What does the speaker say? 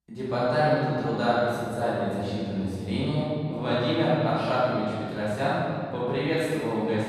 Департамента труда и социальной защиты населения Владимир Аршакович Петросян поприветствовал